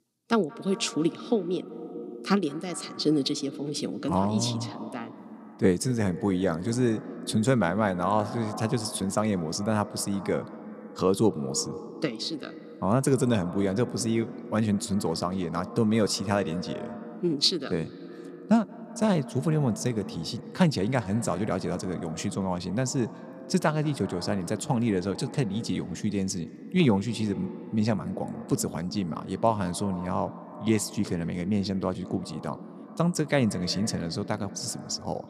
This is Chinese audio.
，但我不会处理后面它连带产生的这些风险，我跟它一起承担。哦、对，这是很不一样，就是纯粹买卖，然后就是它就是纯商业模式，但它不是一个合作模式。对，是的。哦，那这个真的很不一样，这个、不是一个完全纯走商业，然后都没有其他的连接。嗯，是的。对，那在财富联盟这个体系，看起来应该很早就了解到这个永续重要性，但是。是大概一九九三年在创立的时候就可以理解永续这件事情，因为永续其实面向蛮广的，不止环境嘛，也包含说你要 ESG 可能每个面向都要去顾及到。当这个概念整个形成的时候，大概是什么时候、啊